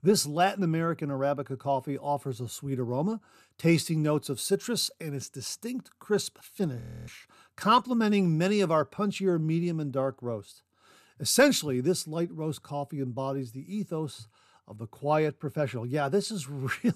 This Latin American Arabica coffee offers a sweet aroma, tasting notes of citrus, and its distinct crisp finish, complementing many of our punchier medium and dark roasts. Essentially, this light roast coffee embodies the ethos of the quiet professional yeah this is